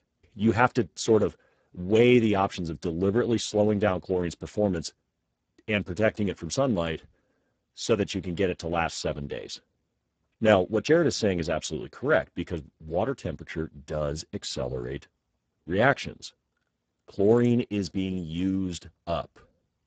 You have to sort of weigh the options of deliberately slowing down chlorine's performance and protecting it from sunlight so that you can get it to last seven days. Now, what Jared is saying is absolutely correct because water temperature does accelerate reactions. Chlorine is being used up,